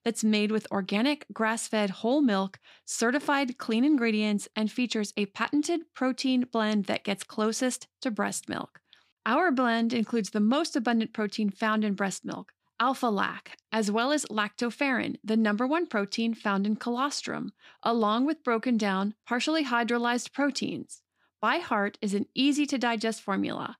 that's made with organic, grass-fed whole milk, certified clean ingredients, and features a patented protein blend that gets closest to breast milk. Our blend includes the most abundant protein found in breast milk, Alpha Lac, as well as Lactoferrin, the number one protein found in colostrum, along with broken down, partially hydrolyzed proteins. By Heart is an easy to digest formula.